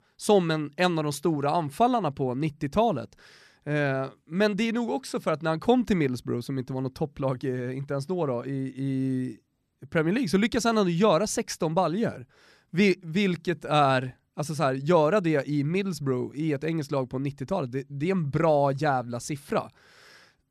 som en, en av de stora anfallarna på 90-talet. Eh, men det är nog också för att när han kom till Middlesbrough, som inte var något topplag, i, inte ens då då, i, i Premier League, så lyckas han ändå göra 16 baljor. Vilket är, alltså såhär, göra det i Middlesbrough, i ett engelskt lag på 90-talet, det, det är en bra jävla siffra.